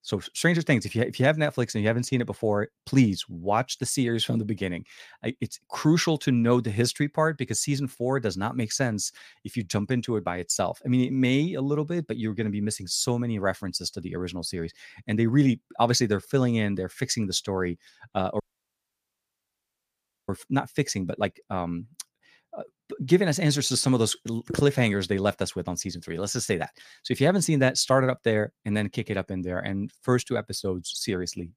So, Stranger Things. If you if you have Netflix and you haven't seen it before, please watch the series from the beginning. It's crucial to know the history part because season four does not make sense if you jump into it by itself. I mean, it may a little bit, but you're going to be missing so many references to the original series, and they really, obviously, they're filling in, they're fixing the story, uh, or not fixing, but like um, uh, giving us answers to some of those cliffhangers they left us with on season three. Let's just say that. So, if you haven't seen that, start it up there, and then kick it up in there. And first two episodes, seriously